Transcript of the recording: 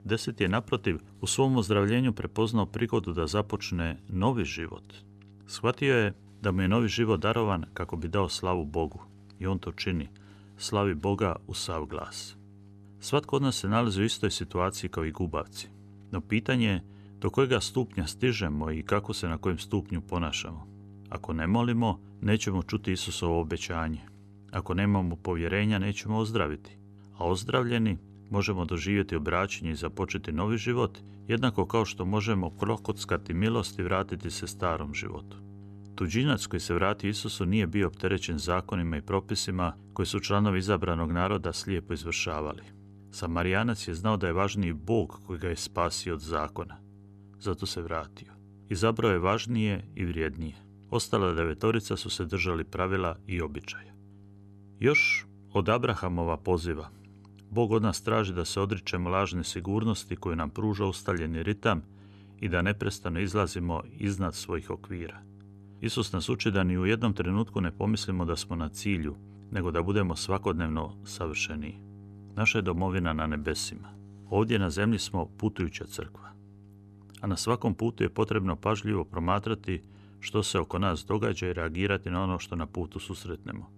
Deset je naprotiv u svom ozdravljenju prepoznao prigodu da započne novi život. Shvatio je da mu je novi život darovan kako bi dao slavu Bogu. I on to čini. Slavi Boga u sav glas. Svatko od nas se nalazi u istoj situaciji kao i gubavci. No pitanje je do kojega stupnja stižemo i kako se na kojem stupnju ponašamo. Ako ne molimo, nećemo čuti Isusovo obećanje. Ako nemamo povjerenja, nećemo ozdraviti. A ozdravljeni možemo doživjeti obraćenje i započeti novi život, jednako kao što možemo krokotskati milost i vratiti se starom životu. Tuđinac koji se vrati Isusu nije bio opterećen zakonima i propisima koje su članovi izabranog naroda slijepo izvršavali. Samarijanac je znao da je važniji Bog koji ga je spasio od zakona. Zato se vratio. Izabrao je važnije i vrijednije. Ostala devetorica su se držali pravila i običaja. Još od Abrahamova poziva, Bog od nas traži da se odričemo lažne sigurnosti koju nam pruža ustaljeni ritam i da neprestano izlazimo iznad svojih okvira. Isus nas uči da ni u jednom trenutku ne pomislimo da smo na cilju, nego da budemo svakodnevno savršeni. Naša je domovina na nebesima. Ovdje na zemlji smo putujuća crkva. A na svakom putu je potrebno pažljivo promatrati što se oko nas događa i reagirati na ono što na putu susretnemo.